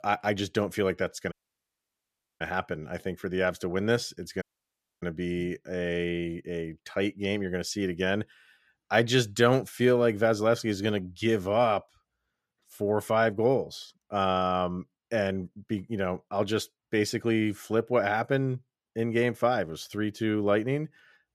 I, I just don't feel like that's gonna happen. I think for the Avs to win this, it's gonna be a a tight game. You're gonna see it again. I just don't feel like Vasilevsky is gonna give up four or five goals. Um and be you know, I'll just basically flip what happened in game five. It was three-two lightning.